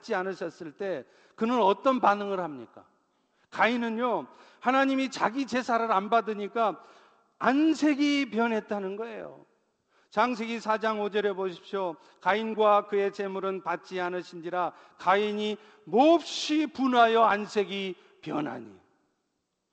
않으셨을 때 그는 어떤 반응을 합니까? 가인은요, 하나님이 자기 제사를 안 받으니까 안색이 변했다는 거예요. 장세기 4장 5절에 보십시오. 가인과 그의 제물은 받지 않으신지라 가인이 몹시 분하여 안색이 변하니.